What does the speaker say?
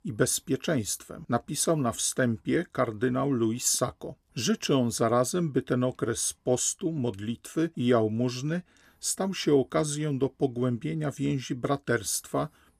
i bezpieczeństwem, napisał na wstępie kardynał Louis Saco. Życzę on zarazem, by ten okres postu, modlitwy i jałmużny stał się okazją do pogłębienia więzi braterstwa,